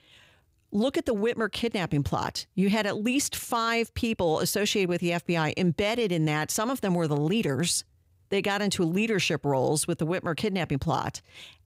look at the whitmer kidnapping plot you had at least five people associated with the fbi embedded in that some of them were the leaders they got into leadership roles with the whitmer kidnapping plot